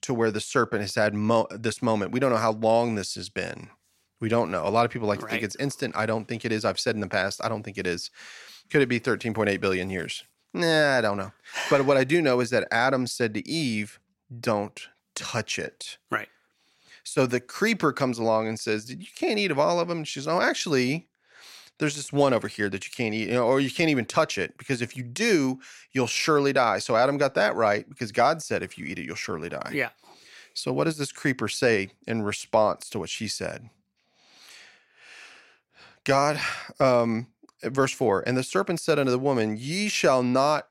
to where the serpent has had mo- this moment we don't know how long this has been we don't know a lot of people like to right. think it's instant i don't think it is i've said in the past i don't think it is could it be 13.8 billion years Nah, I don't know, but what I do know is that Adam said to Eve, "Don't touch it." Right. So the creeper comes along and says, "You can't eat of all of them." And she says, "Oh, actually, there is this one over here that you can't eat, you know, or you can't even touch it because if you do, you'll surely die." So Adam got that right because God said, "If you eat it, you'll surely die." Yeah. So what does this creeper say in response to what she said? God. um, Verse 4 And the serpent said unto the woman, Ye shall not